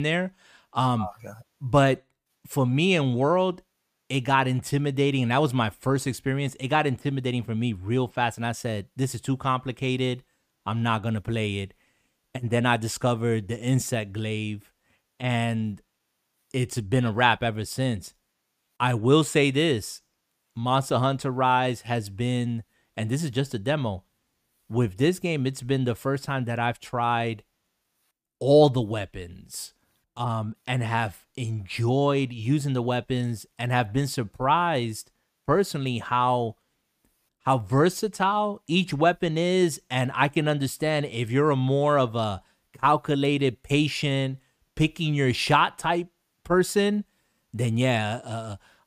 there. Um, oh, yeah. But for me in World, it got intimidating, and that was my first experience. It got intimidating for me real fast, and I said, "This is too complicated. I'm not gonna play it." And then I discovered the Insect Glaive, and it's been a wrap ever since. I will say this, Monster Hunter Rise has been, and this is just a demo, with this game, it's been the first time that I've tried all the weapons um, and have enjoyed using the weapons and have been surprised, personally, how... How versatile each weapon is, and I can understand if you're a more of a calculated, patient, picking your shot type person, then yeah, a uh, uh,